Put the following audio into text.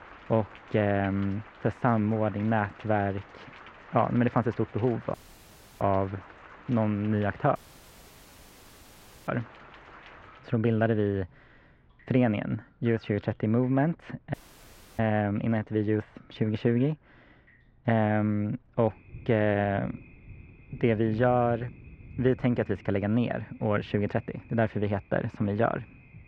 och eh, så samordning, nätverk. ja, men Det fanns ett stort behov av någon ny aktör. Så då bildade vi föreningen Youth 2030 Movement. Eh, innan hette vi Youth 2020. Eh, och, eh, det vi gör, vi tänker att vi ska lägga ner år 2030. Det är därför vi heter som vi gör.